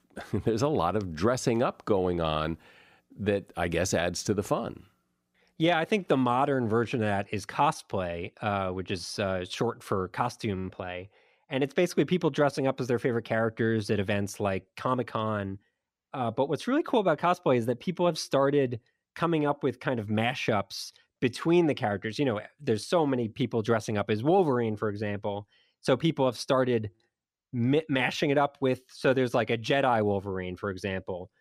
there's a lot of dressing up going on that I guess adds to the fun. Yeah, I think the modern version of that is cosplay, uh, which is uh, short for costume play, and it's basically people dressing up as their favorite characters at events like Comic Con. Uh, but what's really cool about cosplay is that people have started coming up with kind of mashups between the characters. You know, there's so many people dressing up as Wolverine, for example. So people have started mashing it up with, so there's like a Jedi Wolverine, for example.